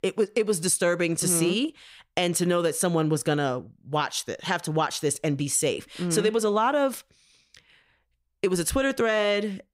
it was it was disturbing to mm-hmm. see, and to know that someone was gonna watch this, have to watch this, and be safe. Mm-hmm. So there was a lot of. It was a Twitter thread.